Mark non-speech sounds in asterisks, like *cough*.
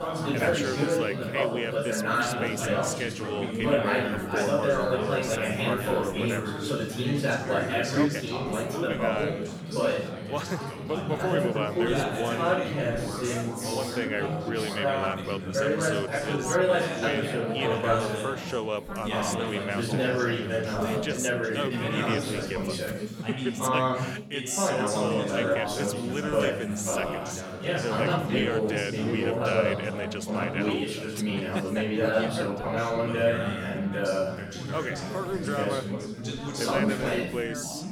And gotcha. I'm sure there's like, hey, we have this much space in the schedule. Can you write a four parter or a seven parter or whatever? okay moving on well but before we move on there's one one thing i really made me laugh about this episode is when ian and barbara first show up on the snowy mountain they just immediately give up it's like it's so cold i can't it's literally been seconds and they're like we are dead we have died and they just lie down *laughs* we are dead okay courtroom drama they land in a new place.